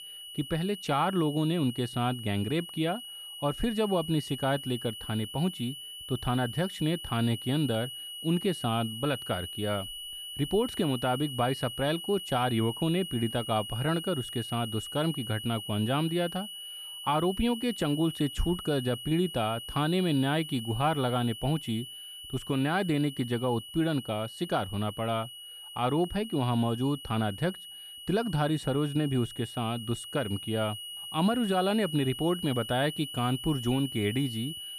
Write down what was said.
कि पहले चार लोगों ने उनके साथ गैंगरेप किया और फिर जब वो अपनी शिकायत लेकर थाने पहुंची तो थानाध्यक्ष ने थाने के अंदर उनके साथ बलात्कार किया रिपोर्ट्स के मुताबिक 22 अप्रैल को चार युवकों ने पीड़िता का अपहरण कर उसके साथ दुष्कर्म की घटना को अंजाम दिया था आरोपियों के चंगुल से छूट जब पीड़िता थाने में न्याय की गुहार लगाने पहुंची तो उसको न्याय देने की जगह उत्पीड़न का शिकार होना पड़ा आरोप है कि वहां मौजूद थानाध्यक्ष तिलकधारी सरोज ने भी उसके साथ दुष्कर्म किया अमर उजाला ने अपनी रिपोर्ट में बताया कि कानपुर जोन के एडीजी